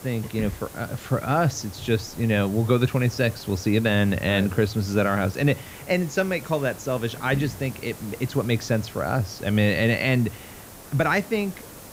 think, you know, for uh, for us it's just, you know, we'll go the 26th, we'll see you then and Christmas is at our house. And it and some might call that selfish. I just think it it's what makes sense for us. I mean, and and but I think